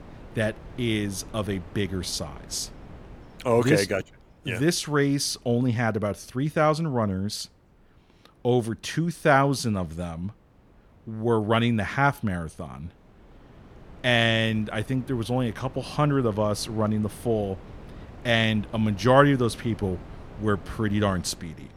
that is of a bigger size. Oh, okay, gotcha. Yeah. This race only had about 3,000 runners, over 2,000 of them were running the half marathon and i think there was only a couple hundred of us running the full and a majority of those people were pretty darn speedy